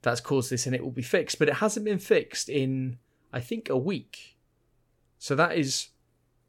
that's caused this and it will be fixed. But it hasn't been fixed in, I think, a week. So that is,